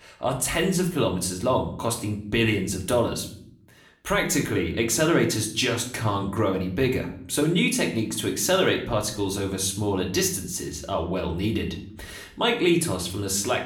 are tens of kilometres long, costing billions of dollars. Practically, accelerators just can't grow any bigger, so new techniques to accelerate particles over smaller distances are well needed. Mike Letos from the SLAC